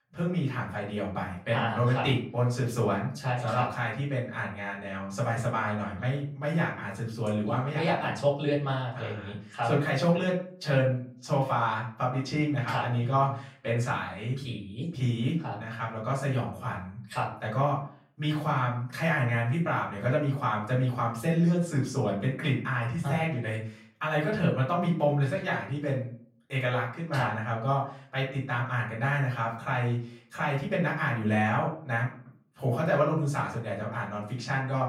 พิ่งมีฐานไฟเดียวไปเป็นโรแมนติกบนสืบสวนสำหร,ร,รับใครที่เป็นอ่านงานแนวสบาย,บายๆหน่อยไม่ไม่อยากอ่านสืบสวนหรือว่าไม่อยากอ่านชกเลือดมากอะไรอย่างนี้ส่วนใครชกเลือดเชิญโซฟาฟับลิชิงนะครับอันนี้ก็เป็นสายผีผีนะครับแล้วก็สยองขวัญแต่ก็มีความใครอ่านงานพี่ปราบเนี่ยก็จะมีความจะมีความเส้นเรื่องสืบสวนเป็นกลิ่นอายที่แทรกอยู่ในอะไรก็เถอะมันต้องมีปมเลยสักอย่างที่เป็นเอกลักษณ์ขึ้นมาะนะครับก็ไปติดตามอ่านกันได้นะครับใครใครที่เป็นนักอ่านอยู่แล้วนะผมเข้าใจว่าลงทุนส่าส่วนใหญ่จะอ่านนอนฟิกชันก